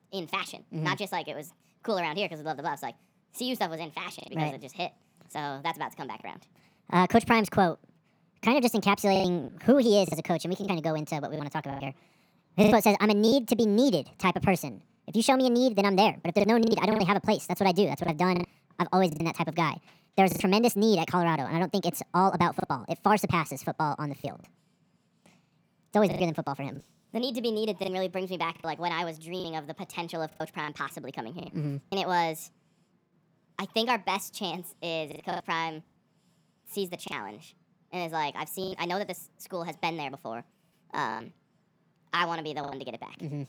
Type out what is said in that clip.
in fashion. Mm-hmm. Not just like it was cool around here because we love the Buffs. Like CU stuff was in fashion because right. it just hit. So that's about to come back around. Uh, coach Prime's quote, kind of just encapsulating who he is as a coach, and we can kind of go into what we want to talk about here. His quote says, I'm a need to be needed type of person. If you show me a need, then I'm there. But if there's no need, I don't really have a place. That's what I do, that's what I've done. I've always been that type of guy. There is a tremendous need at Colorado, and I don't think it's all about football, it far surpasses football on the field always they, bigger than football for him the need to be needed thing really brings me back to like when i was dreaming of the potential of coach prime possibly coming here mm-hmm. and it was i think our best chance is if coach prime sees the challenge and is like i've seen i know that this school has been there before um i want to be the one to get it back